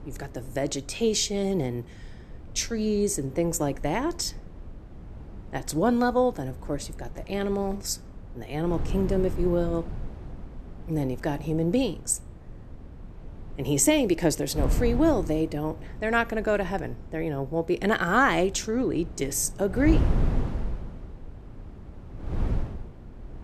you've got the vegetation and trees and things like that. That's one level, then of course you've got the animals and the animal kingdom, if you will, and then you've got human beings. And he's saying because there's no free will, they don't, they're not gonna go to heaven. There, you know, won't be. And I truly disagree.